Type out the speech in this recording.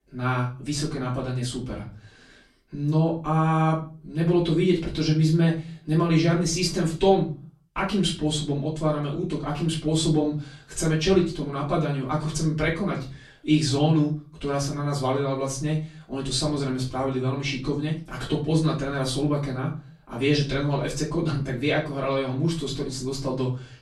na vysoké nápadanie súpera. No a nebolo to vidieť, pretože my sme nemali žiadny systém v tom, akým spôsobom otvárame útok, akým spôsobom chceme čeliť tomu napadaniu, ako chceme prekonať ich zónu, ktorá sa na nás valila vlastne. Oni to samozrejme spravili veľmi šikovne. A kto pozná trénera Solbakena a vie, že trénoval FC Kodan, tak vie, ako hralo jeho mužstvo, s ktorým sa dostal do